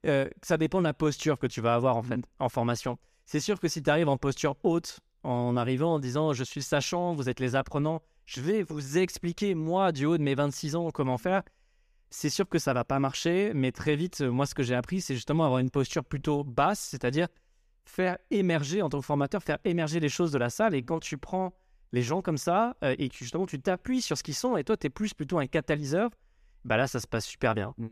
ça dépend de la posture que tu vas avoir en fait, en formation. C'est sûr que si tu arrives en posture haute en arrivant en disant je suis sachant, vous êtes les apprenants, je vais vous expliquer moi du haut de mes 26 ans comment faire. C'est sûr que ça va pas marcher, mais très vite, moi, ce que j'ai appris, c'est justement avoir une posture plutôt basse, c'est-à-dire faire émerger en tant que formateur, faire émerger les choses de la salle. Et quand tu prends les gens comme ça euh, et que justement tu t'appuies sur ce qu'ils sont et toi, tu es plus plutôt un catalyseur, bah, là, ça se passe super bien.